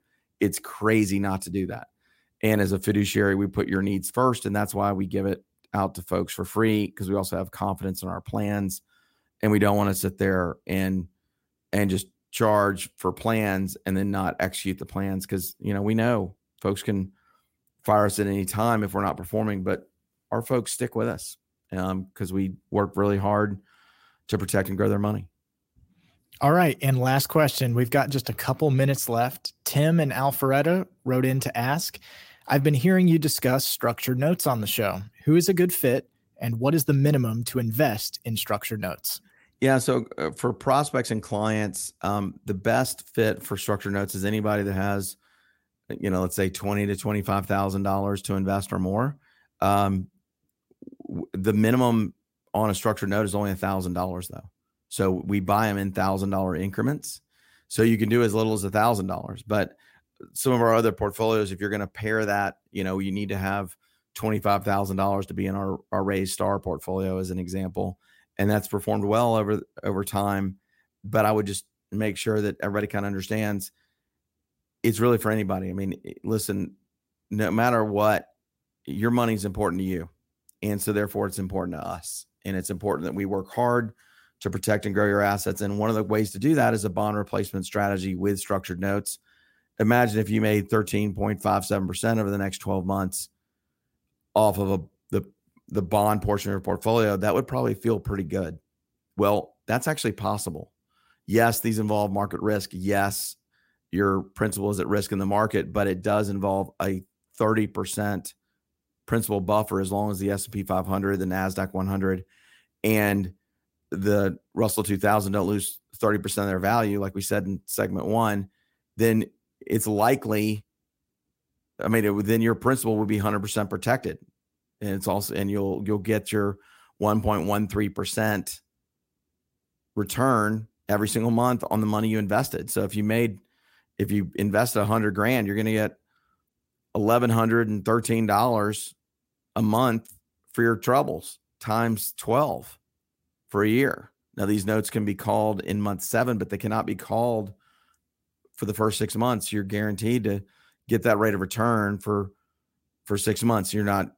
It's crazy not to do that. And as a fiduciary, we put your needs first, and that's why we give it out to folks for free because we also have confidence in our plans, and we don't want to sit there and and just charge for plans and then not execute the plans because you know we know folks can fire us at any time if we're not performing, but our folks stick with us because um, we work really hard to protect and grow their money. All right, and last question—we've got just a couple minutes left. Tim and Alpharetta wrote in to ask. I've been hearing you discuss structured notes on the show. Who is a good fit, and what is the minimum to invest in structured notes? Yeah, so for prospects and clients, um, the best fit for structured notes is anybody that has, you know, let's say twenty to twenty-five thousand dollars to invest or more. Um, the minimum on a structured note is only a thousand dollars, though. So we buy them in thousand-dollar increments. So you can do as little as a thousand dollars, but some of our other portfolios, if you're gonna pair that, you know, you need to have twenty-five thousand dollars to be in our, our raised star portfolio as an example. And that's performed well over, over time. But I would just make sure that everybody kind of understands it's really for anybody. I mean, listen, no matter what, your money's important to you. And so therefore it's important to us. And it's important that we work hard to protect and grow your assets. And one of the ways to do that is a bond replacement strategy with structured notes imagine if you made 13.57% over the next 12 months off of a the the bond portion of your portfolio that would probably feel pretty good well that's actually possible yes these involve market risk yes your principal is at risk in the market but it does involve a 30% principal buffer as long as the S&P 500 the Nasdaq 100 and the Russell 2000 don't lose 30% of their value like we said in segment 1 then it's likely i mean it within your principal would be 100% protected and it's also and you'll you'll get your 1.13% return every single month on the money you invested so if you made if you invested hundred grand you're going to get $1113 a month for your troubles times 12 for a year now these notes can be called in month seven but they cannot be called for the first six months, you're guaranteed to get that rate of return for, for six months. You're not,